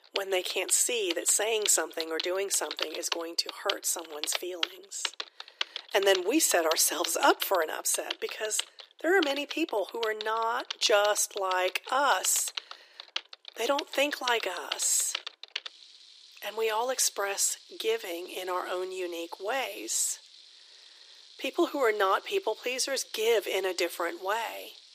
When they can't see that saying something or doing something is going to hurt someone's feelings. And then we set ourselves up for an upset because there are many people who are not just like us. They don't think like us. And we all express giving in our own unique ways. People who are not people pleasers give in a different way.